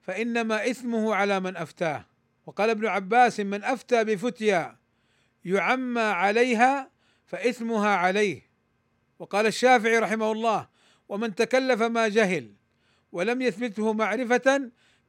فانما اثمه على من افتاه، وقال ابن عباس من افتى بفتيا يعمى عليها فاثمها عليه، وقال الشافعي رحمه الله ومن تكلف ما جهل ولم يثبته معرفة